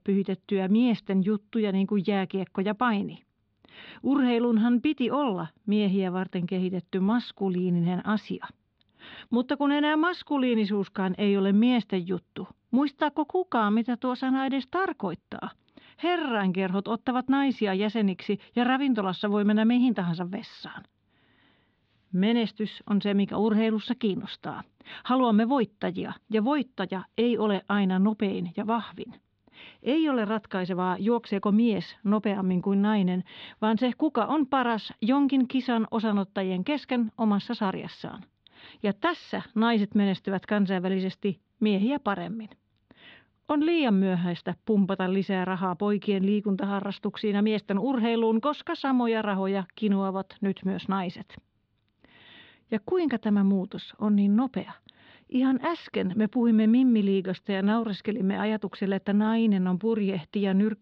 pyhitettyä miesten juttuja, niin kuin jääkiekko ja paini? Urheilunhan piti olla miehiä varten kehitetty maskuliininen asia. Mutta kun enää maskuliinisuuskaan ei ole miesten juttu, muistaako kukaan, mitä tuo sana edes tarkoittaa? Herrankerhot ottavat naisia jäseniksi, ja ravintolassa voi mennä mihin tahansa vessaan. Menestys on se, mikä urheilussa kiinnostaa. Haluamme voittajia, ja voittaja ei ole aina nopein ja vahvin. Ei ole ratkaisevaa, juokseeko mies nopeammin kuin nainen, vaan se, kuka on paras jonkin kisan osanottajien kesken omassa sarjassaan. Ja tässä naiset menestyvät kansainvälisesti miehiä paremmin. On liian myöhäistä pumpata lisää rahaa poikien liikuntaharrastuksiin ja miesten urheiluun, koska samoja rahoja kinuavat nyt myös naiset. Ja kuinka tämä muutos on niin nopea? Ihan äsken me puhuimme Mimmi-liigasta ja naureskelimme ajatukselle, että nainen on purjehtija,